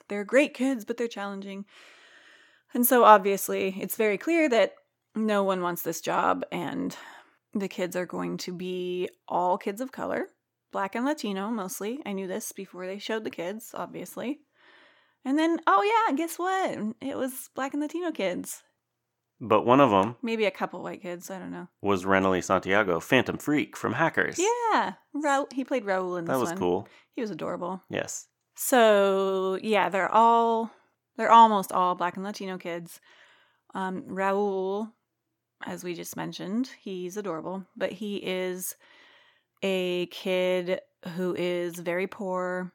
They're great kids, but they're challenging. And so obviously, it's very clear that no one wants this job, and the kids are going to be all kids of color, black and Latino mostly. I knew this before they showed the kids, obviously. And then, oh yeah, guess what? It was black and Latino kids. But one of them, maybe a couple white kids, I don't know, was Renly Santiago, Phantom Freak from Hackers. Yeah, Ra- he played Raúl in that this That was one. cool. He was adorable. Yes. So yeah, they're all. They're almost all black and Latino kids. Um, Raul, as we just mentioned, he's adorable, but he is a kid who is very poor.